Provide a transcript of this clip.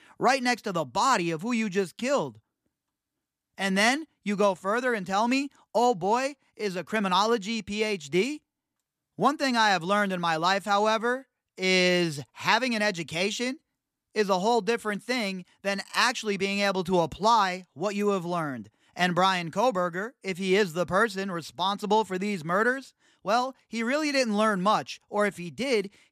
right next to the body of who you just killed? And then you go further and tell me, oh boy, is a criminology PhD? One thing I have learned in my life, however, is having an education. Is a whole different thing than actually being able to apply what you have learned. And Brian Koberger, if he is the person responsible for these murders, well, he really didn't learn much. Or if he did,